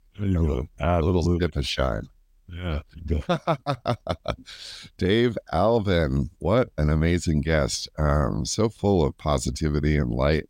you a go. little bit uh, of shine. Yeah. Dave Alvin, what an amazing guest. Um, so full of positivity and light.